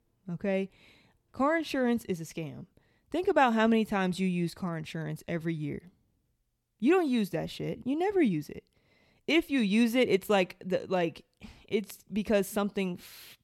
okay? Car insurance is a scam. Think about how many times you use car insurance every year. You don't use that shit. You never use it. If you use it, it's like the like it's because something